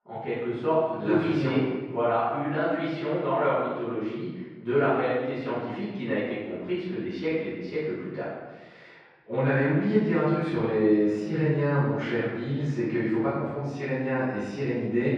en quelque sorte, deviné, L'infusion. voilà, eu l'intuition dans leur mythologie de la réalité scientifique qui n'a été comprise que des siècles et des siècles plus tard. On avait oublié de dire un truc sur les siréniens, mon cher Bill, c'est qu'il ne faut pas confondre siréniens et sirénidés euh,